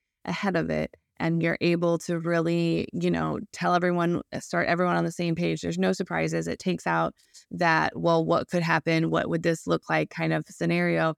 ahead of it and you're able to really you know tell everyone start everyone on the same page there's no surprises it takes out that well what could happen what would this look like kind of scenario